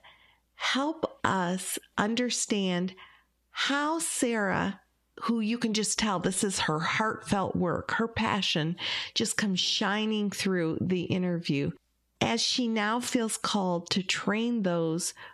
help us understand how Sarah who you can just tell this is her heartfelt work. Her passion just comes shining through the interview as she now feels called to train those